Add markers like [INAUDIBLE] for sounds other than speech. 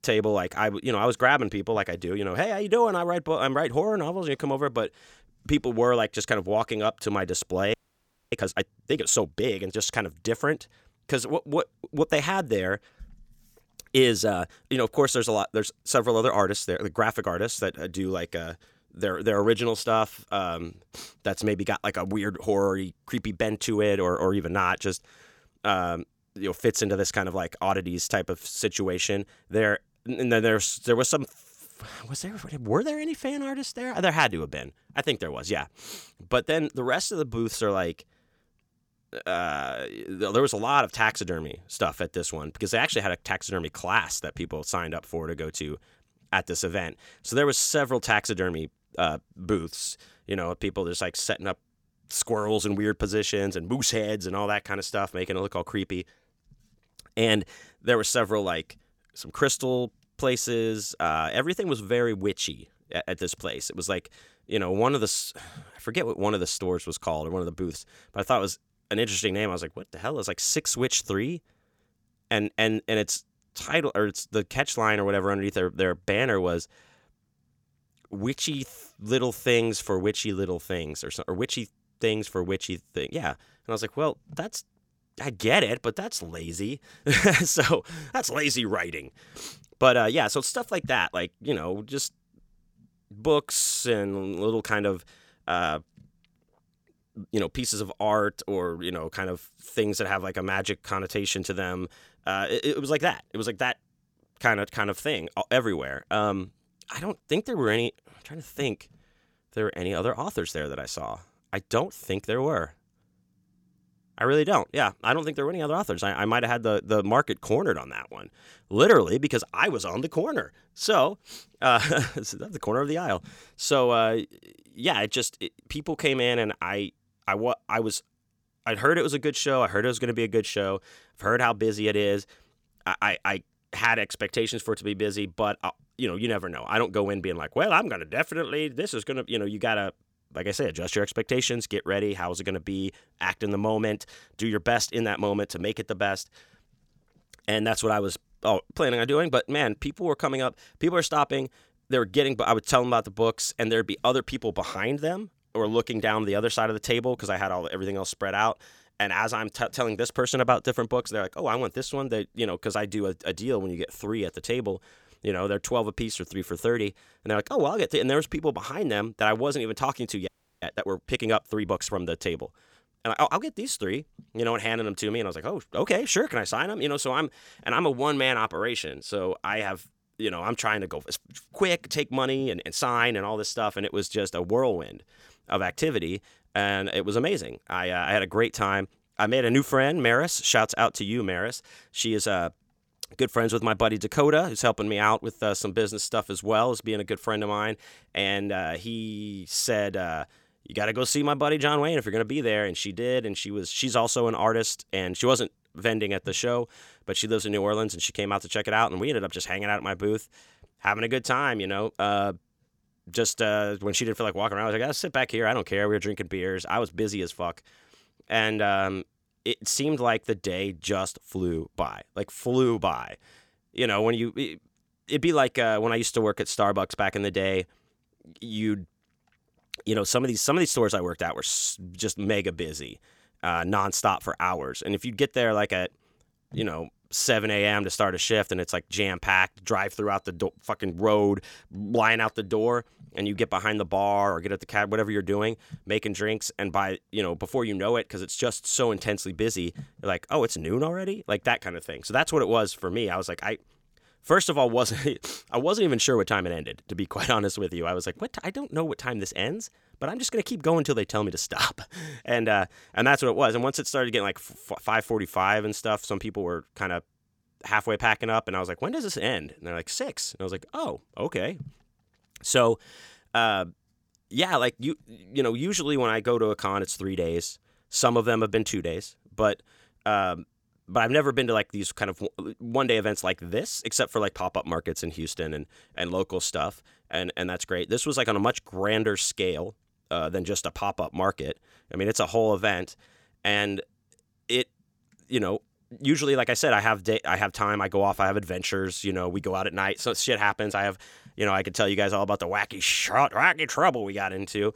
table like I, you know, I was grabbing people like I do, you know. Hey, how you doing? I write, I write horror novels. And you come over, but people were like just kind of walking up to my display because I think it was so big and just kind of different because what, what, what they had there. Is uh you know of course there's a lot there's several other artists there the like graphic artists that do like uh their their original stuff um that's maybe got like a weird horrory creepy bent to it or or even not just um you know fits into this kind of like oddities type of situation there and then there's there was some was there were there any fan artists there there had to have been I think there was yeah but then the rest of the booths are like. Uh, there was a lot of taxidermy stuff at this one because they actually had a taxidermy class that people signed up for to go to at this event. so there was several taxidermy uh, booths, you know, people just like setting up squirrels in weird positions and moose heads and all that kind of stuff, making it look all creepy. and there were several like some crystal places. Uh, everything was very witchy at, at this place. it was like, you know, one of the, i forget what one of the stores was called or one of the booths, but i thought it was, an interesting name. I was like, what the hell is like six Witch three. And, and, and it's title or it's the catch line or whatever underneath their, their banner was witchy th- little things for witchy little things or, so, or witchy things for witchy thing. Yeah. And I was like, well, that's, I get it, but that's lazy. [LAUGHS] so that's lazy writing. But, uh, yeah. So stuff like that, like, you know, just books and little kind of, uh, you know, pieces of art or, you know, kind of things that have like a magic connotation to them. Uh, it, it was like that. It was like that kind of kind of thing everywhere. Um, I don't think there were any. I'm trying to think if there were any other authors there that I saw. I don't think there were. I really don't. Yeah. I don't think there were any other authors. I, I might have had the, the market cornered on that one, literally, because I was on the corner. So, uh, [LAUGHS] so that's the corner of the aisle. So, uh, yeah, it just, it, people came in and I, I was I heard it was a good show. I heard it was gonna be a good show. I've heard how busy it is. I, I, I had expectations for it to be busy, but I'll, you know, you never know. I don't go in being like, well, I'm gonna definitely this is gonna, you know, you gotta like I say, adjust your expectations, get ready. How is it gonna be? act in the moment, do your best in that moment to make it the best. And that's what I was oh, planning on doing, but man, people were coming up. people were stopping. They were getting but I would tell them about the books and there'd be other people behind them. Or looking down the other side of the table because I had all everything else spread out, and as I'm t- telling this person about different books, they're like, "Oh, I want this one." That you know, because I do a, a deal when you get three at the table, you know, they're twelve a piece or three for thirty, and they're like, "Oh, well, I'll get." Th-. And there's people behind them that I wasn't even talking to yet that were picking up three books from the table, and I, I'll, I'll get these three, you know, and handing them to me, and I was like, "Oh, okay, sure, can I sign them?" You know, so I'm and I'm a one man operation, so I have. You know, I'm trying to go quick, take money and, and sign, and all this stuff, and it was just a whirlwind of activity, and it was amazing. I, uh, I had a great time. I made a new friend, Maris. Shouts out to you, Maris. She is a uh, good friends with my buddy Dakota, who's helping me out with uh, some business stuff as well as being a good friend of mine. And uh, he said, uh, "You got to go see my buddy John Wayne if you're gonna be there." And she did, and she was. She's also an artist, and she wasn't vending at the show but she lives in New Orleans and she came out to check it out and we ended up just hanging out at my booth having a good time you know uh, just uh when she didn't feel like walking around I was like I gotta sit back here I don't care we were drinking beers I was busy as fuck and um, it seemed like the day just flew by like flew by you know when you it'd be like uh, when I used to work at Starbucks back in the day you'd you know some of these some of these stores I worked at were just mega busy. Uh, non stop for hours. And if you get there like at, you know, 7 a.m. to start a shift and it's like jam packed, drive throughout the do- fucking road, lying out the door, and you get behind the bar or get at the cab, whatever you're doing, making drinks, and by, you know, before you know it, because it's just so intensely busy, you're like, oh, it's noon already? Like that kind of thing. So that's what it was for me. I was like, I first of all wasn't i wasn't even sure what time it ended to be quite honest with you i was like what t- i don't know what time this ends but i'm just going to keep going until they tell me to stop and uh, and that's what it was and once it started getting like f- 5.45 and stuff some people were kind of halfway packing up and i was like when does this end and they're like six and i was like oh okay so uh, yeah like you, you know usually when i go to a con it's three days some of them have been two days but um, but I've never been to like these kind of one day events like this, except for like pop up markets in Houston and and local stuff, and and that's great. This was like on a much grander scale uh, than just a pop up market. I mean, it's a whole event, and it, you know, usually like I said, I have day, I have time, I go off, I have adventures. You know, we go out at night, so shit happens. I have. You know, I could tell you guys all about the wacky short, wacky trouble we got into.